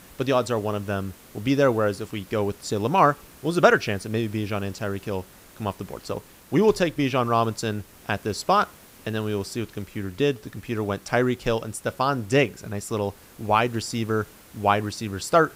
But the odds are one of them will be there. Whereas if we go with, say, Lamar, well, there's a better chance that maybe Bijan and Tyree Kill come off the board. So we will take Bijan Robinson at this spot. And then we will see what the computer did. The computer went Tyree Kill and Stefan Diggs. A nice little wide receiver, wide receiver start.